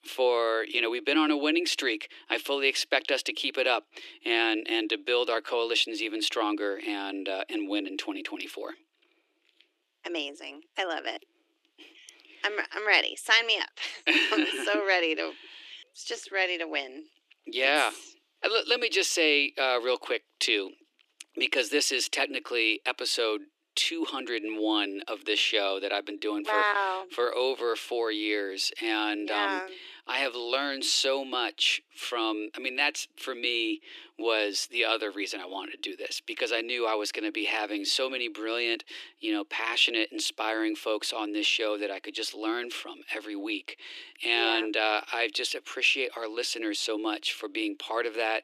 For you know we've been on a winning streak. I fully expect us to keep it up and and to build our coalitions even stronger and uh, and win in 2024. Amazing! I love it. I'm, I'm ready sign me up i'm so ready to it's just ready to win yeah it's... let me just say uh, real quick too because this is technically episode 201 of this show that i've been doing for wow. for over four years and yeah. um i have learned so much from, i mean, that's, for me, was the other reason i wanted to do this, because i knew i was going to be having so many brilliant, you know, passionate, inspiring folks on this show that i could just learn from every week. and yeah. uh, i just appreciate our listeners so much for being part of that,